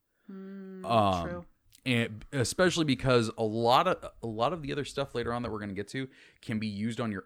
Mm, um, true. And especially because a lot of a lot of the other stuff later on that we're going to get to can be used on your